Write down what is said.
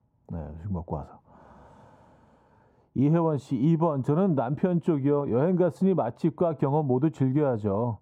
네, 조식 먹고 와서. 이혜원씨 2번 저는 남편 쪽이요. 여행 갔으니 맛집과 경험 모두 즐겨야죠.